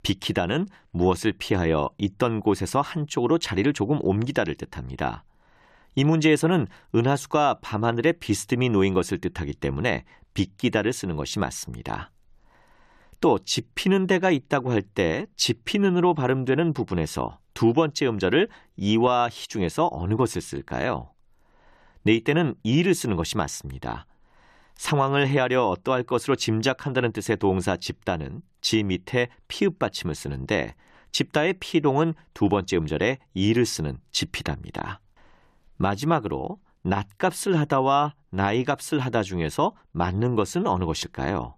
비키다는 무엇을 피하여 있던 곳에서 한쪽으로 자리를 조금 옮기다를 뜻합니다. 이 문제에서는 은하수가 밤하늘에 비스듬히 놓인 것을 뜻하기 때문에 비키다를 쓰는 것이 맞습니다. 또, 집히는 데가 있다고 할때 집히는으로 발음되는 부분에서 두 번째 음절을 이와 희 중에서 어느 것을 쓸까요? 네, 이때는 이를 쓰는 것이 맞습니다. 상황을 헤아려 어떠할 것으로 짐작한다는 뜻의 동사 집다는 지 밑에 피읍받침을 쓰는데, 집다의 피동은 두 번째 음절에 이를 쓰는 집히답니다. 마지막으로, 낮값을 하다와 나이값을 하다 중에서 맞는 것은 어느 것일까요?